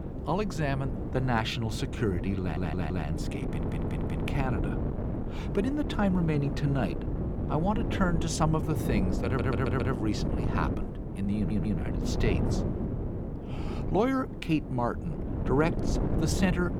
I'll examine the national security landscape in Canada. But in the time remaining tonight, I want to turn to some of the things that have recently happened in the United States. Lawyer Kate Martin directs the Center